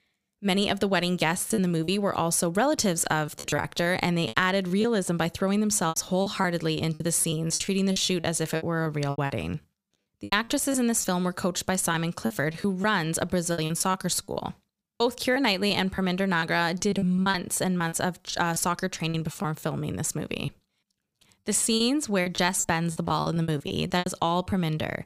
Many of the wedding guests in the movie were also relatives of the director, and they added realism by throwing themselves wholeheartedly into the scenes, treating the shoot as if it were a real wedding. The actresses in this film were coached by Simon Clifford, who runs a Brazilian soccer school. Both Kira Knightley and Parminder Nagra did months and months of uh, soccer training before filming this movie. The scenes where Jess bends the ball in the movie—that is all Parminder,